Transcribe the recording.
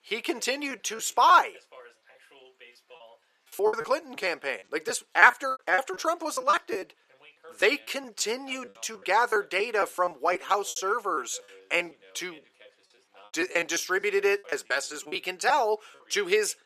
he continued to spy for the Clinton campaign. Like this after after Trump was elected they continued to gather data from White House servers and to and distributed it as best as we can tell to his